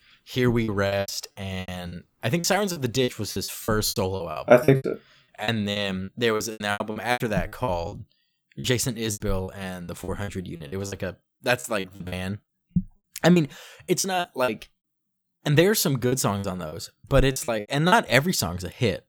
Here We Rest, and I think Sirens of the Ditch was his first solo album. I think so. And then there was an album after that called Jason Isbill and the 400 Unit. It was like a, that's like the band. I mean, it's not like, and there are some good songs on those, but it's like, and not every song's a hit